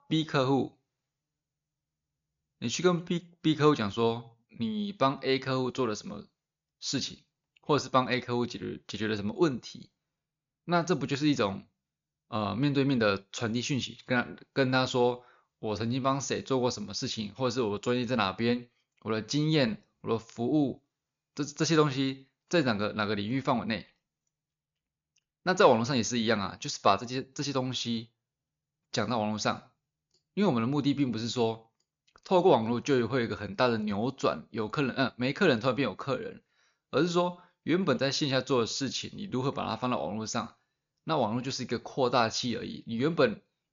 B 客户？你去跟 B B 客户讲说，你帮 A 客户做了什么事情，或者是帮 A 客户解决解决了什么问题？那这不就是一种呃面对面的传递讯息，跟他跟他说我曾经帮谁做过什么事情，或者是我专业在哪边，我的经验、我的服务，这这些东西在哪个哪个领域范围内？那在网络上也是一样啊，就是把这些这些东西讲到网络上，因为我们的目的并不是说透过网络就会有一个很大的扭转，有客人，嗯，没客人突然变有客人，而是说原本在线下做的事情，你如何把它放到网络上，那网络就是一个扩大器而已。你原本